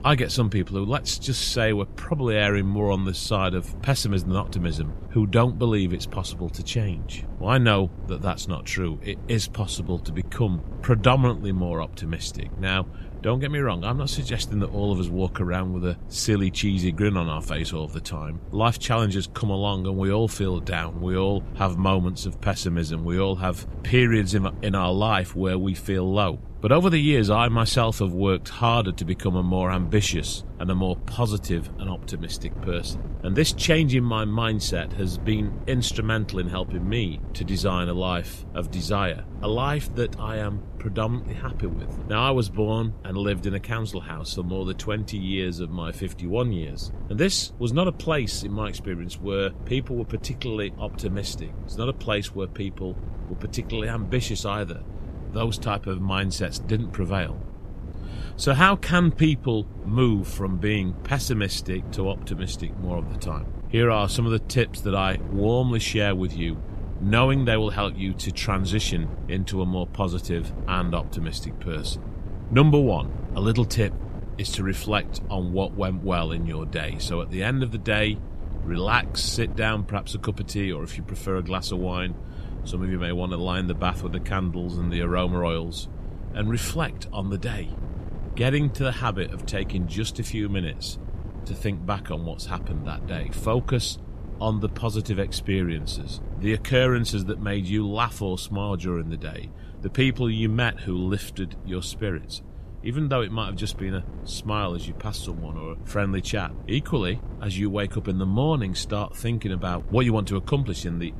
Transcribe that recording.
I get some people who, let's just say, were probably airing more on the side of pessimism than optimism, who don't believe it's possible to change. Well, I know that that's not true. It is possible to become predominantly more optimistic. Now... Don't get me wrong, I'm not suggesting that all of us walk around with a silly, cheesy grin on our face all of the time. Life challenges come along and we all feel down. We all have moments of pessimism. We all have periods in our life where we feel low. But over the years, I myself have worked harder to become a more ambitious and a more positive and optimistic person. And this change in my mindset has been instrumental in helping me to design a life of desire, a life that I am predominantly happy with. Now, I was born and lived in a council house for more than 20 years of my 51 years. And this was not a place, in my experience, where people were particularly optimistic. It's not a place where people were particularly ambitious either those type of mindsets didn't prevail so how can people move from being pessimistic to optimistic more of the time here are some of the tips that i warmly share with you knowing they will help you to transition into a more positive and optimistic person number 1 a little tip is to reflect on what went well in your day so at the end of the day relax sit down perhaps a cup of tea or if you prefer a glass of wine some of you may want to line the bath with the candles and the aroma oils and reflect on the day. Getting to the habit of taking just a few minutes to think back on what's happened that day. Focus on the positive experiences, the occurrences that made you laugh or smile during the day, the people you met who lifted your spirits, even though it might have just been a smile as you passed someone or a friendly chat. Equally as you wake up in the morning, start thinking about what you want to accomplish in the